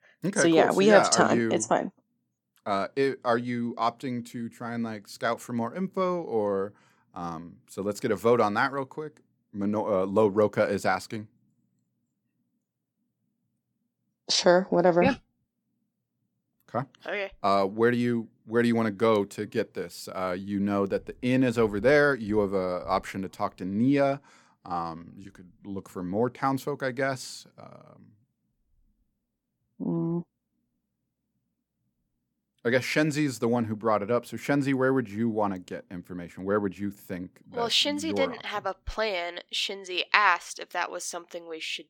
Okay, so yeah, cool. we so, yeah, have time. You, it's fine. Uh, it, are you opting to try and like scout for more info or? Um so let's get a vote on that real quick. Mano uh Lo Roka is asking. Sure, whatever. Okay. Yeah. Okay. Uh where do you where do you want to go to get this? Uh you know that the inn is over there. You have a uh, option to talk to Nia. Um you could look for more townsfolk, I guess. Um mm i guess shenzi's the one who brought it up so shenzi where would you want to get information where would you think that well shenzi didn't option? have a plan shenzi asked if that was something we